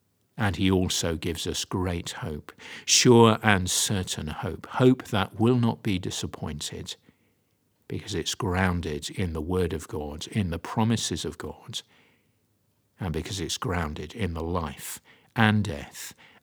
And He also gives us great hope—sure and certain hope, hope that will not be disappointed, because it's grounded in the Word of God, in the promises of God, and because it's grounded in the life and death